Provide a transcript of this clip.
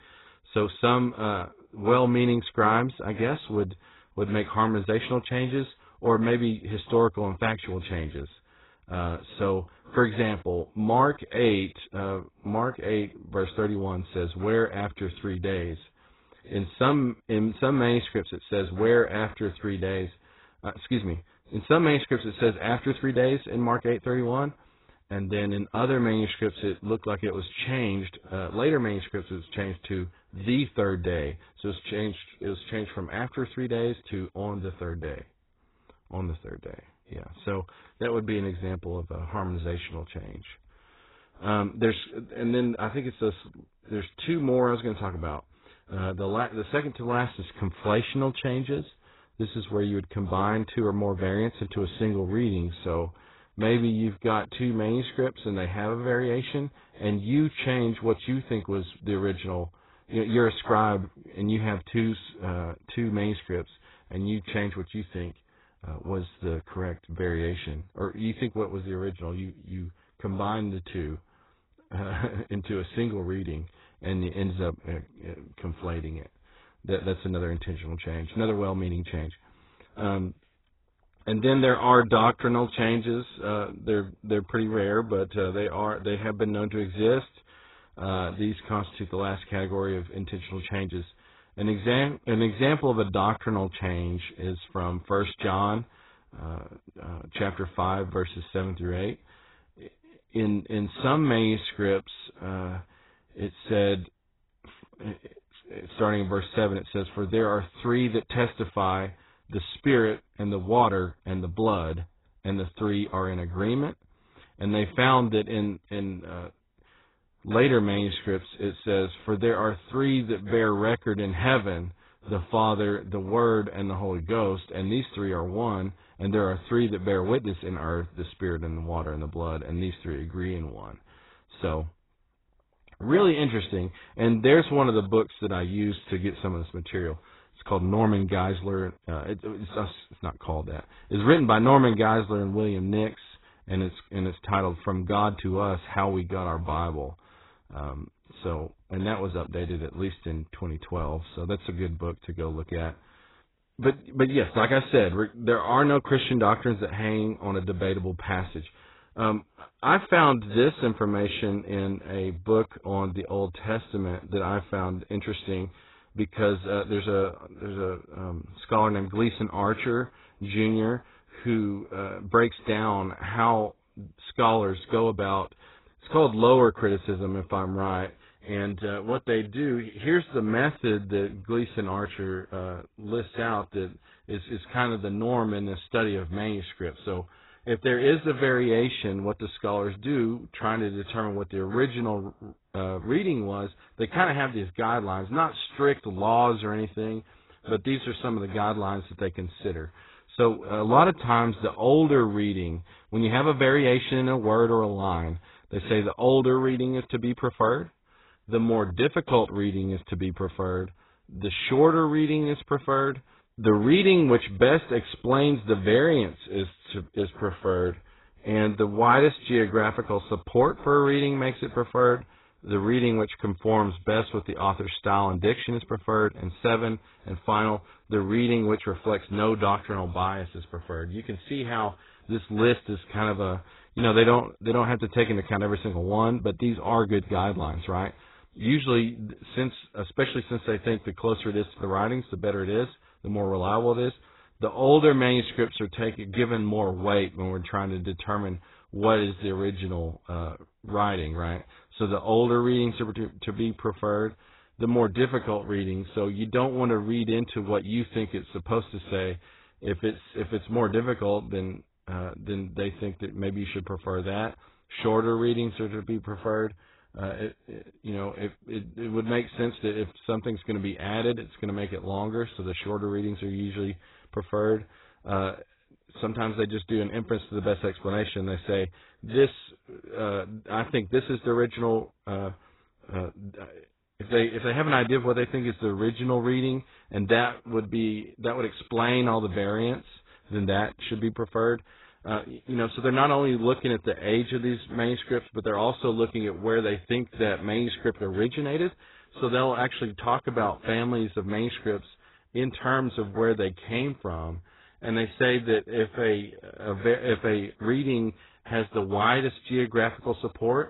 So some uh, well-meaning scribes, I guess, would would make harmonizational changes or maybe historical and factual changes. Uh, so, for example, Mark eight, uh, Mark eight, verse thirty-one says, "Where after three days," in some, in some manuscripts it says, "Where after three days," uh, excuse me, in some manuscripts it says, "After three days" in Mark eight thirty-one. And then in other manuscripts, it looked like it was changed. Uh, later manuscripts, it was changed to the third day. So it's changed. It was changed from after three days to on the third day. On the third day. Yeah. So that would be an example of a harmonizational change. Um, there's and then I think it's this. There's two more I was going to talk about. Uh, the la- the second to last is conflational changes. This is where you would combine two or more variants into a single reading. So. Maybe you've got two manuscripts and they have a variation, and you change what you think was the original. You know, you're a scribe, and you have two uh, two manuscripts, and you change what you think uh, was the correct variation, or you think what was the original. You you combine the two uh, into a single reading, and it ends up uh, uh, conflating it. That that's another intentional change, another well-meaning change. Um, and then there are doctrinal changes uh, they're, they're pretty rare but uh, they, are, they have been known to exist uh, these constitute the last category of intentional changes an, exam, an example of a doctrinal change is from First john uh, uh, chapter 5 verses 7 through 8 in, in some manuscripts uh, it said starting in verse 7 it says for there are three that testify the Spirit and the water and the blood and the three are in agreement, and they found that in in uh, later manuscripts it says, "For there are three that bear record in heaven: the Father, the Word, and the Holy Ghost, and these three are one. And there are three that bear witness in earth: the Spirit and the water and the blood, and these three agree in one." So, really interesting. And there's one of the books that I used to get some of this material. It's called Norman Geisler. Uh, it, it's, it's not called that. It's written by Norman Geisler and William Nix, and it's and it's titled "From God to Us: How We Got Our Bible." Um, so, and that was updated at least in 2012. So that's a good book to go look at. But, but yes, like I said, there are no Christian doctrines that hang on a debatable passage. Um, I found this information in a book on the Old Testament that I found interesting because uh, there's a, there's a um, scholar named Gleason Archer Jr. who uh, breaks down how scholars go about, it's called lower criticism if I'm right, and uh, what they do, here's the method that Gleason Archer uh, lists out that is, is kind of the norm in this study of manuscripts. So if there is a variation, what the scholars do, trying to determine what the original, r- uh, reading was, they kind of have these guidelines, not strict laws or anything, but these are some of the guidelines that they consider. So, a lot of times, the older reading, when you have a variation in a word or a line, they say the older reading is to be preferred, the more difficult reading is to be preferred, the shorter reading is preferred, the reading which best explains the variance is, to, is preferred, and the widest geographical support for a reading makes it preferred the reading which conforms best with the author's style and diction is preferred and seven and final the reading which reflects no doctrinal bias is preferred you can see how this list is kind of a you know they don't they don't have to take into account every single one but these are good guidelines right usually since especially since they think the closer it is to the writings the better it is the more reliable it is the older manuscripts are taken given more weight when we're trying to determine what is the original uh, writing right so the older readings are to be preferred the more difficult reading so you don't want to read into what you think it's supposed to say if it's if it's more difficult then uh, then they think that maybe you should prefer that shorter readings are to be preferred uh, it, it, you know it, it, it would make sense that if something's going to be added it's going to make it longer so the shorter readings are usually preferred uh, sometimes they just do an inference to the best explanation they say this uh, i think this is the original uh, uh, if they if they have an idea of what they think is the original reading and that would be that would explain all the variants then that should be preferred uh, you know so they're not only looking at the age of these manuscripts but they're also looking at where they think that manuscript originated so they'll actually talk about families of manuscripts in terms of where they came from and they say that if a, a, if a reading has the widest geographical support